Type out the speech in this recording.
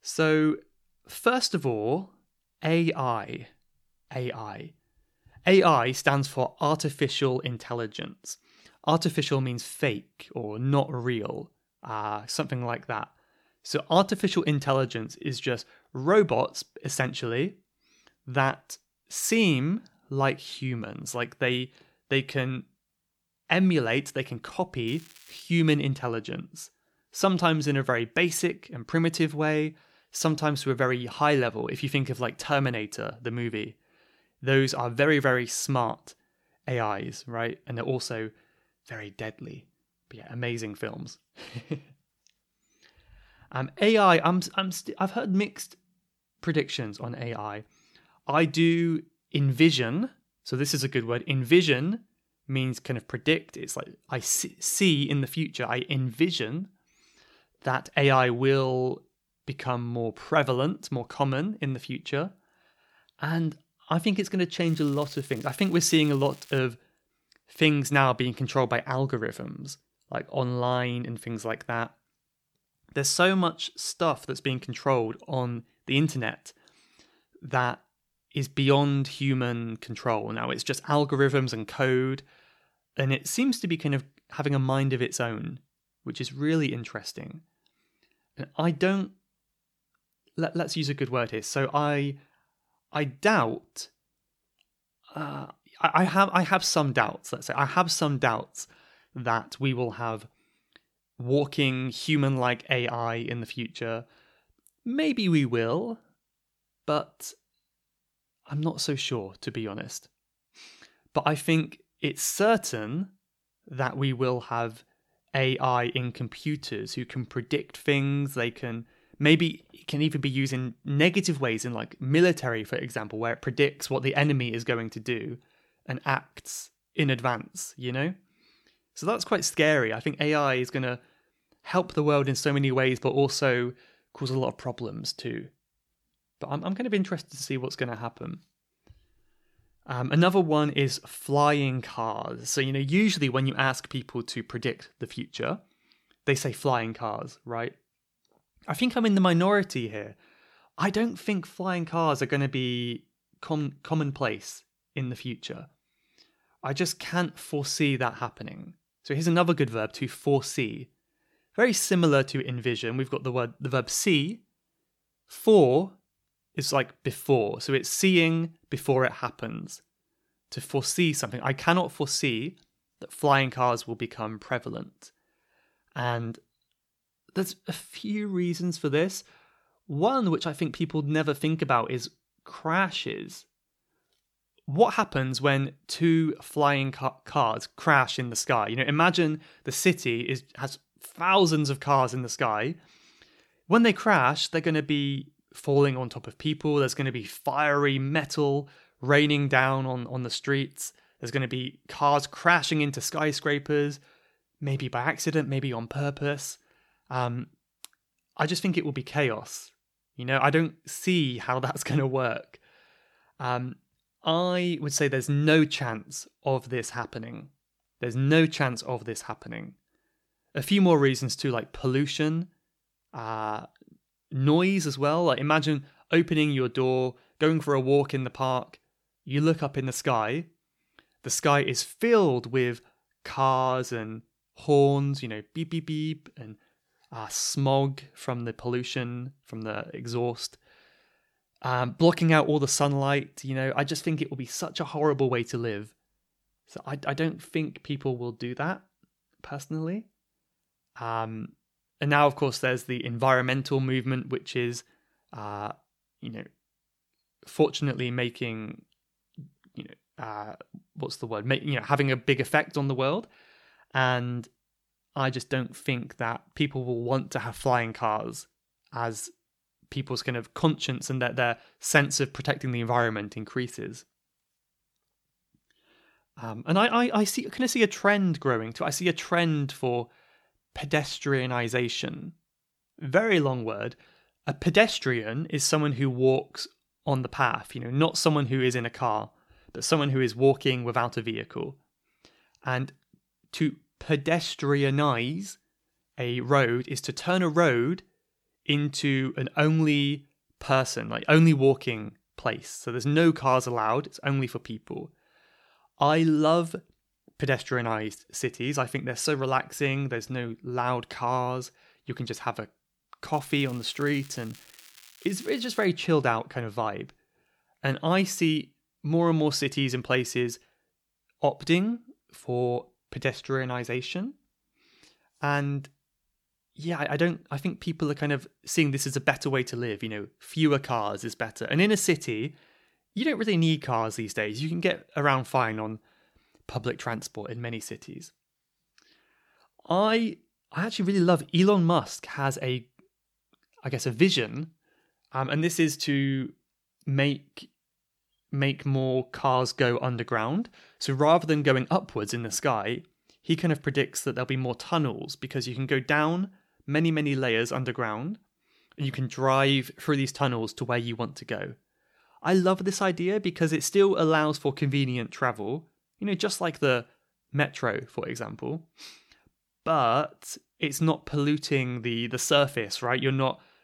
so first of all ai ai ai stands for artificial intelligence artificial means fake or not real uh, something like that so artificial intelligence is just robots essentially that seem like humans like they they can Emulate; they can copy human intelligence. Sometimes in a very basic and primitive way, sometimes to a very high level. If you think of like Terminator, the movie, those are very, very smart AIs, right? And they're also very deadly. But yeah, amazing films. um, AI. I'm. I'm. St- I've heard mixed predictions on AI. I do envision. So this is a good word. Envision. Means kind of predict. It's like I see in the future, I envision that AI will become more prevalent, more common in the future. And I think it's going to change a lot of things. I think we're seeing a lot of things now being controlled by algorithms, like online and things like that. There's so much stuff that's being controlled on the internet that is beyond human control. Now it's just algorithms and code. And it seems to be kind of having a mind of its own, which is really interesting. I don't, let, let's use a good word here. So I I doubt, uh, I, I, have, I have some doubts, let's say. I have some doubts that we will have walking human like AI in the future. Maybe we will, but I'm not so sure, to be honest. But I think it's certain that we will have ai in computers who can predict things. they can maybe can even be used in negative ways in like military for example where it predicts what the enemy is going to do and acts in advance you know so that's quite scary i think ai is going to help the world in so many ways but also cause a lot of problems too but i'm kind I'm of interested to see what's going to happen um, another one is flying cars. So you know, usually when you ask people to predict the future, they say flying cars, right? I think I'm in the minority here. I don't think flying cars are going to be com- commonplace in the future. I just can't foresee that happening. So here's another good verb to foresee. Very similar to envision. We've got the word, the verb see, for. It's like before, so it's seeing before it happens, to foresee something. I cannot foresee that flying cars will become prevalent, and there's a few reasons for this. One which I think people never think about is crashes. What happens when two flying ca- cars crash in the sky? You know, imagine the city is has thousands of cars in the sky. When they crash, they're going to be falling on top of people. There's going to be fiery metal raining down on, on the streets. There's going to be cars crashing into skyscrapers, maybe by accident, maybe on purpose. Um, I just think it will be chaos. You know, I don't see how that's going to work. Um, I would say there's no chance of this happening. There's no chance of this happening. A few more reasons too, like pollution, uh, noise as well. Like imagine opening your door, going for a walk in the park. You look up in the sky. The sky is filled with cars and horns, you know, beep, beep, beep, and uh, smog from the pollution from the exhaust, um, blocking out all the sunlight, you know. I just think it will be such a horrible way to live. So, I, I don't think people will do that, personally. Um... And now, of course, there's the environmental movement, which is, uh, you know, fortunately making, you know, uh, what's the word? Make, you know, having a big effect on the world. And I just don't think that people will want to have flying cars as people's kind of conscience and their, their sense of protecting the environment increases. Um, and I, I, I see, can kind I of see a trend growing? too. I see a trend for pedestrianisation very long word a pedestrian is someone who walks on the path you know not someone who is in a car but someone who is walking without a vehicle and to pedestrianise a road is to turn a road into an only person like only walking place so there's no cars allowed it's only for people i love pedestrianized cities i think they're so relaxing there's no loud cars you can just have a coffee on the street and it's just very chilled out kind of vibe and i see more and more cities and places opting for pedestrianization and yeah i don't i think people are kind of seeing this as a better way to live you know fewer cars is better and in a city you don't really need cars these days you can get around fine on Public transport in many cities. I I actually really love Elon Musk has a I guess a vision, um, and this is to make make more cars go underground. So rather than going upwards in the sky, he kind of predicts that there'll be more tunnels because you can go down many many layers underground, and you can drive through these tunnels to where you want to go. I love this idea because it still allows for convenient travel. You know, just like the metro, for example, but it's not polluting the the surface, right? You're not